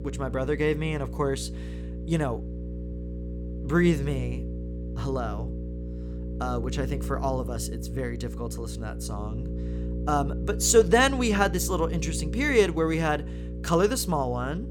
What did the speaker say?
which my brother gave me, and of course, you know. Breathe Me Hello, uh, which I think for all of us, it's very difficult to listen to that song. Um, but so then we had this little interesting period where we had Color the Small One,